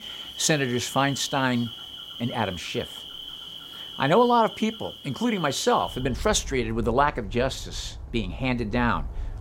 Senators Feinstein and Adam Schiff. I know a lot of people, including myself, have been frustrated with the lack of justice being handed down